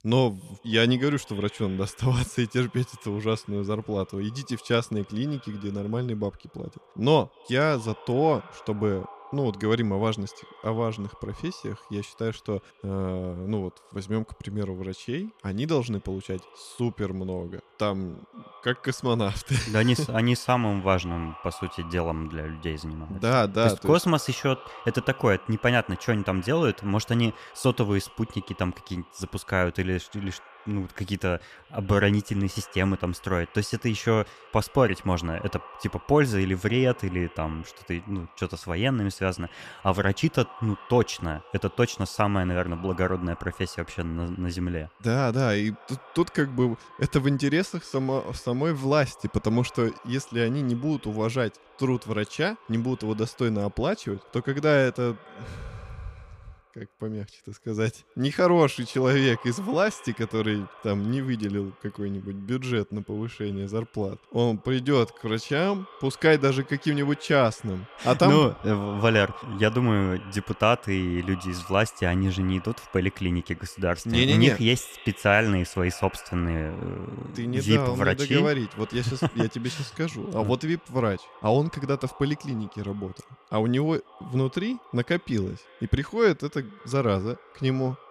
Но я не говорю, что врачу надо оставаться и терпеть эту ужасную зарплату. Идите в частные клиники, где нормальные бабки платят. Но я за то, чтобы. Ну, вот говорим о важности, о важных профессиях. Я считаю, что, э, ну вот, возьмем, к примеру, врачей они должны получать супер много. Там, как космонавты. Да, они, они самым важным, по сути, делом, для людей занимаются. Да, то да. Есть то есть космос еще это такое это непонятно, что они там делают. Может, они сотовые спутники там какие-нибудь запускают, или что. Или ну, какие-то оборонительные системы там строить. То есть это еще поспорить можно. Это типа польза или вред, или там что-то, ну, что-то с военными связано. А врачи-то, ну, точно, это точно самая, наверное, благородная профессия вообще на, на Земле. Да, да. И тут, тут, как бы, это в интересах само, самой власти. Потому что если они не будут уважать труд врача, не будут его достойно оплачивать, то когда это. Как помягче-то сказать, нехороший человек из власти, который там не выделил какой-нибудь бюджет на повышение зарплат, он придет к врачам, пускай даже каким-нибудь частным. а там... Ну, Валер, я думаю, депутаты и люди из власти, они же не идут в поликлинике государственной. У них есть специальные свои собственные вип-врачи. Ты не, не давал договорить. Вот я сейчас тебе сейчас скажу: а вот вип-врач, а он когда-то в поликлинике работал, а у него внутри накопилось, и приходит это зараза к нему,